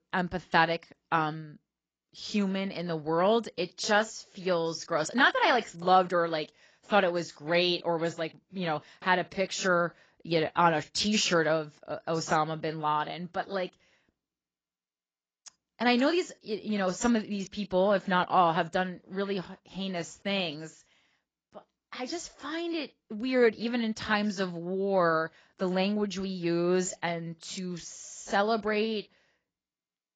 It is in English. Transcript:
empathetic um human in the world, it just feels gross. Not that I like loved or like thought it was great or was like you know had a picture you know, on a T-shirt of uh, Osama bin Laden, but like. And I know these, you know, some of these people, if not all, have done really heinous things. But I just find it weird, even in times of war, the language we use and to celebrate